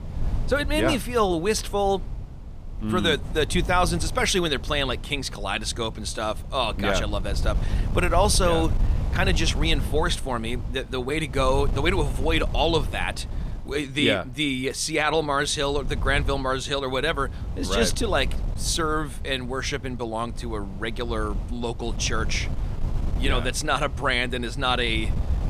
So it made yeah. me feel wistful mm. for the, the 2000s, especially when they're playing like King's Kaleidoscope and stuff. Oh gosh, yeah. I love that stuff. But it also yeah. kind of just reinforced for me that the way to go, the way to avoid all of that the yeah. the seattle mars hill or the granville mars hill or whatever is right. just to like serve and worship and belong to a regular local church you yeah. know that's not a brand and is not a